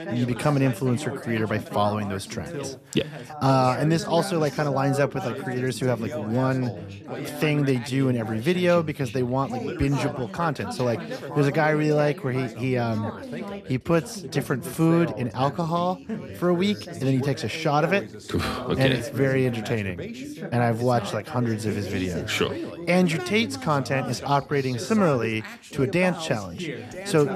and you become an influencer creator by following those trends. Yeah. Uh and this also like kind of lines up with like creators who have like one thing they do in every video because they want like bingeable content. So like there's a guy I really like where he he um he puts different food in alcohol for a week and then he takes a shot of it. Okay. And it's very entertaining. And I've watched like hundreds of his videos. Sure. Andrew Tate's content is operating similarly to a dance challenge. So